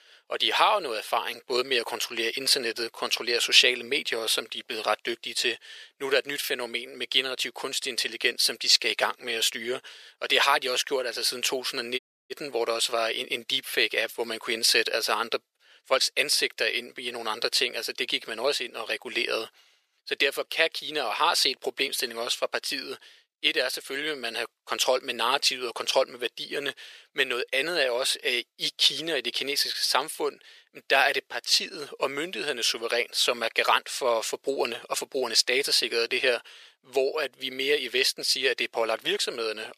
Og de har jo noget erfaring, både med at kontrollere internettet, kontrollere sociale medier, som de er blevet ret dygtige til. Nu er der et nyt fænomen med generativ kunstig intelligens, som de skal i gang med at styre. Og det har de også gjort altså, siden 2019, hvor der også var en, deepfake-app, hvor man kunne indsætte altså, andre folks ansigter ind i nogle andre ting. Altså, det gik man også ind og regulerede. Så derfor kan Kina og har set problemstilling også fra partiet, et er selvfølgelig, at man har kontrol med narrativet og kontrol med værdierne, men noget andet er også, at i Kina i det kinesiske samfund, der er det partiet og myndighederne suverænt, som er garant for forbrugerne og forbrugernes datasikkerhed det her, hvor at vi mere i Vesten siger, at det er pålagt virksomhederne